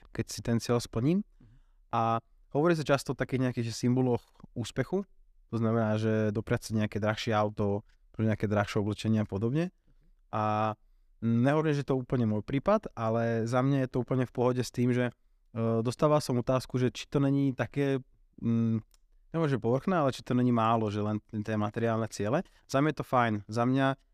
keď si ten cieľ splním. Mhm. A hovorí sa často o takých nejakých že symboloch úspechu, to znamená, že do práce nejaké drahšie auto pre nejaké drahšie oblečenie a podobne. A nehovorím, že to je úplne môj prípad, ale za mňa je to úplne v pohode s tým, že dostával som otázku, že či to není také, že povrchné, ale či to není málo, že len tie materiálne ciele. Za mňa je to fajn. Za mňa,